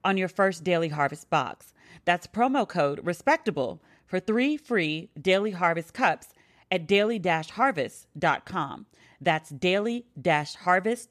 on your first Daily Harvest box. That's promo code respectable for three free Daily Harvest cups at daily harvest.com. That's daily